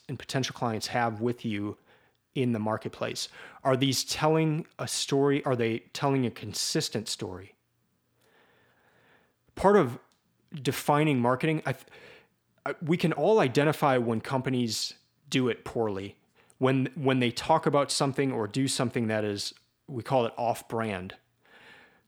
and potential clients have with you in the marketplace are these telling a story are they telling a consistent story part of defining marketing I've, I, we can all identify when companies do it poorly when, when they talk about something or do something that is we call it off-brand